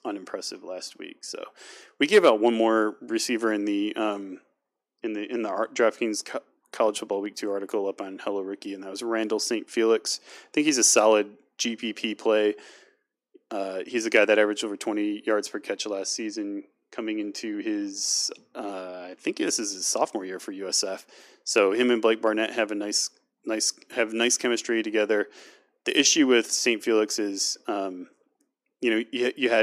unimpressive last week. So we gave out one more receiver in the um in the in the DraftKings Co- College Football Week Two article up on Hello Ricky, and that was Randall St. Felix. I think he's a solid GPP play. Uh, he's a guy that averaged over twenty yards per catch last season. Coming into his, uh, I think this is his sophomore year for USF. So him and Blake Barnett have a nice, nice have nice chemistry together. The issue with St. Felix is, um, you know, you, you